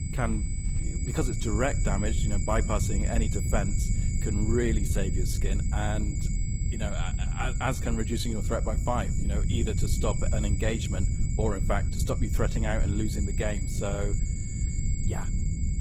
can, because it's direct damage, you know, bypassing any defense can really save your skin, and you know, as can reducing your threat by five. You know, either to stop an engagement or, in fact, to stop you threatening out and losing the game. So, yeah,